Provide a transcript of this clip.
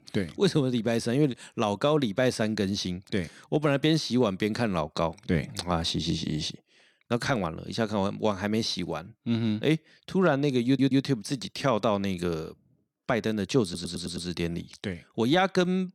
。对，为什么礼拜三？因为老高礼拜三更新。对，我本来边洗碗边看老高。对，啊，洗洗洗洗然后看完了，一下看完，碗还没洗完。嗯哼，哎、欸，突然那个 YouTube 自己跳到那个拜登的就职典礼。对，我压根